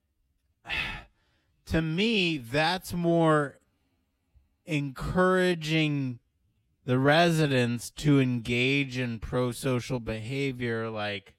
to me that's more encouraging the residents to engage in pro-social behavior like